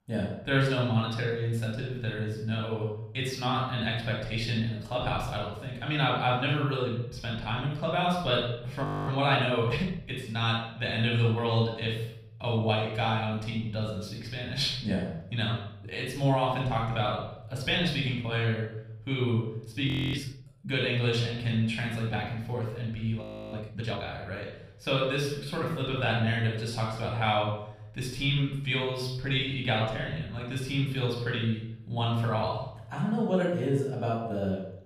Yeah. There is no monetary incentive. There is no, it's not an expectation in a clubhouse, I don't think. I mean, I've, I've never really spent time in a clubhouse, but from what I know, it's not the end of the world if a white guy on a team doesn't speak Spanish. Yeah. You know, it's more often talked about a Spanish speaking player who speaks good English and can translate back and forth and be like the gel guy, right? So this sort of flip of that narrative just talks about how this team feels pretty egalitarian like this team feels pretty one for all i don't know what it is about the